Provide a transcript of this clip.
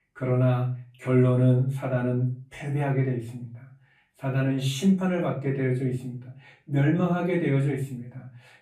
그러나 결론은 사단은 패배하게 되어 있습니다. 사단은 심판을 받게 되어져 있습니다. 멸망하게 되어져 있습니다.